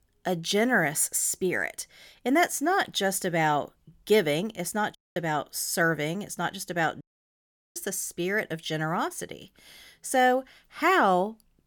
a generous spirit and that's not just about giving it's not about serving it's not just about just a spirit of generosity so how